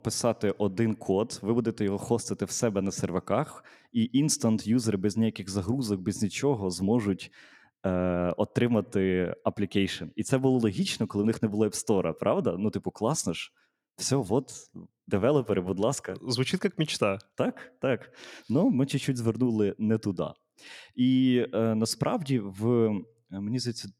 писати один код, ви будете його хостити в себе на серваках, і інстант-юзери без ніяких загрузок, без нічого зможуть э, отримати application. І це було логічно, коли в них не було App Store, правда? Ну, типу, класно ж. Все, от, девелопери, будь ласка. Звучить як мечта. Так, так. Ну, ми чуть-чуть звернули не туди. І е, насправді, в, мені здається, в